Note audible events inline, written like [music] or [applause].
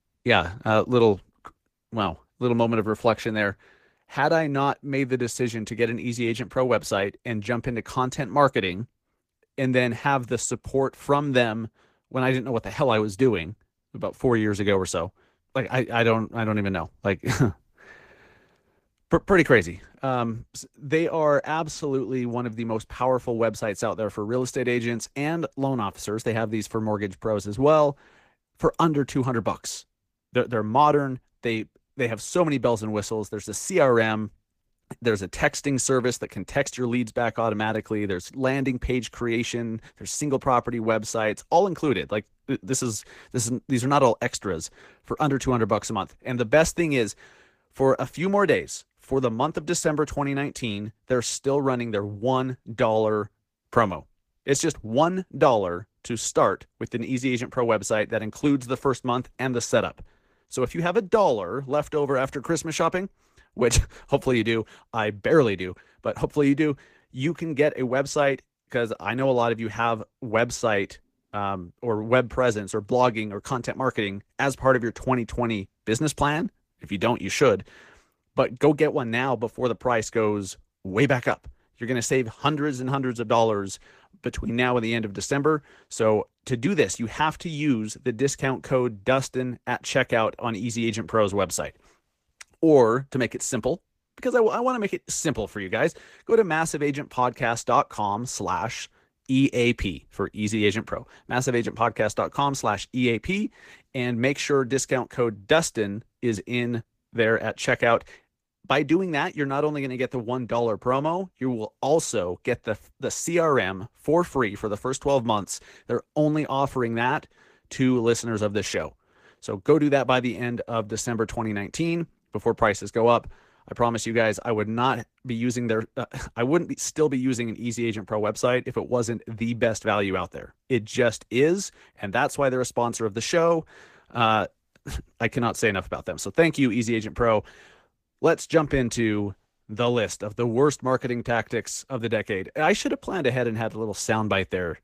yeah, a little well, a little moment of reflection there. Had I not made the decision to get an Easy Agent Pro website and jump into content marketing and then have the support from them when I didn't know what the hell I was doing, about 4 years ago or so. Like I, I don't I don't even know. Like [laughs] pretty crazy. Um they are absolutely one of the most powerful websites out there for real estate agents and loan officers. They have these for mortgage pros as well for under 200 bucks. They they're modern. They they have so many bells and whistles. There's a CRM there's a texting service that can text your leads back automatically there's landing page creation there's single property websites all included like this is this is these are not all extras for under 200 bucks a month and the best thing is for a few more days for the month of December 2019 they're still running their $1 promo it's just $1 to start with an easy agent pro website that includes the first month and the setup so if you have a dollar left over after christmas shopping which hopefully you do. I barely do, but hopefully you do. You can get a website because I know a lot of you have website um, or web presence or blogging or content marketing as part of your 2020 business plan. If you don't, you should. But go get one now before the price goes way back up. You're going to save hundreds and hundreds of dollars between now and the end of December. So to do this, you have to use the discount code Dustin at checkout on Easy Agent Pro's website. Or to make it simple, because I, w- I want to make it simple for you guys, go to massiveagentpodcast.com slash EAP for easy agent pro massiveagentpodcast.com slash EAP and make sure discount code Dustin is in there at checkout by doing that, you're not only going to get the $1 promo, you will also get the, the CRM for free for the first 12 months. They're only offering that to listeners of this show. So go do that by the end of December, 2019. Before prices go up, I promise you guys, I would not be using their. Uh, I wouldn't be still be using an Easy Agent Pro website if it wasn't the best value out there. It just is, and that's why they're a sponsor of the show. Uh, I cannot say enough about them, so thank you, Easy Agent Pro. Let's jump into the list of the worst marketing tactics of the decade. I should have planned ahead and had a little soundbite there,